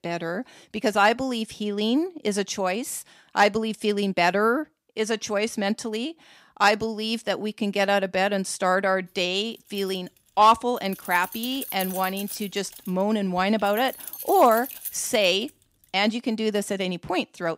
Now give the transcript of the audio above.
better because i believe healing is a choice i believe feeling better is a choice mentally i believe that we can get out of bed and start our day feeling awful and crappy and wanting to just moan and whine about it or say and you can do this at any point